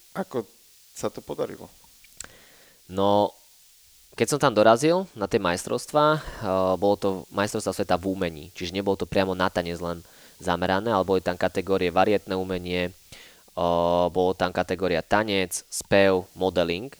Ako sa to podarilo? No, keď som tam dorazil na tie majstrovstvá, bolo to majstrovstvá sveta v úmení, čiže nebolo to priamo na tanec len zamerané, ale boli tam kategórie varietné umenie, bolo tam kategória tanec, spev, modeling